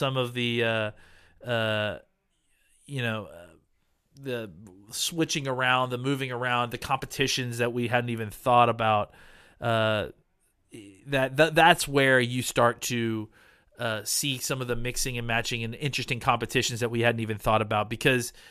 of the uh uh you know uh, the switching around the moving around the competitions that we hadn't even thought about uh that, that that's where you start to uh, see some of the mixing and matching and interesting competitions that we hadn't even thought about because